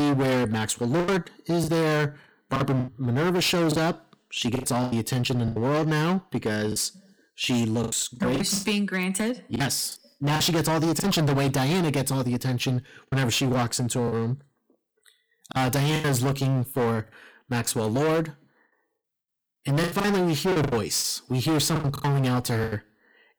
where Maxwell Lord is there. Barbara Minerva shows up. She gets all the attention in the world now because she looks great. Her wish is being granted. Yes. Now she gets all the attention the way Diana gets all the attention whenever she walks into a room. Uh, Diana is looking for Maxwell Lord. And then finally, we hear a voice. We hear someone calling out to her.